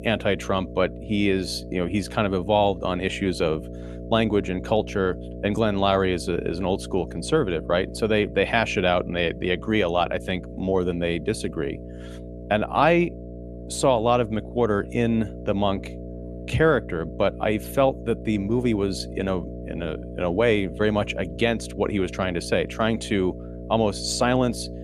Anti-Trump, but he is—you know—he's kind of evolved on issues of language and culture. And Glenn Lowry is, a, is an old-school conservative, right? So they they hash it out and they they agree a lot. I think more than they disagree. And I saw a lot of McWhorter in the Monk character, but I felt that the movie was in a in a in a way very much against what he was trying to say, trying to almost silence